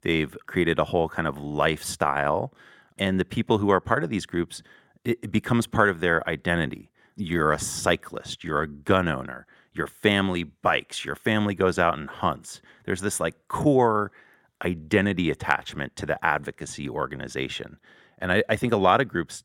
they've created a whole kind of lifestyle. And the people who are part of these groups, it, it becomes part of their identity. You're a cyclist, you're a gun owner, your family bikes, your family goes out and hunts. There's this like core identity attachment to the advocacy organization. And I, I think a lot of groups